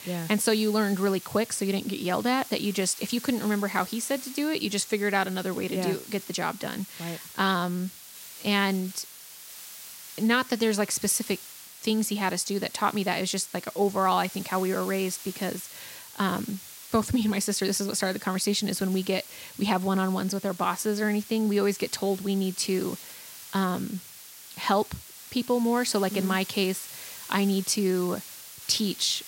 yeah. and so you learned really quick so you didn't get yelled at that you just if you couldn't remember how he said to do it you just figured out another way to yeah. do get the job done right. um and not that there's like specific things he had us do that taught me that it was just like overall i think how we were raised because um both me and my sister this is what started the conversation is when we get we have one-on-ones with our bosses or anything we always get told we need to um help people more so like mm-hmm. in my case I need to teach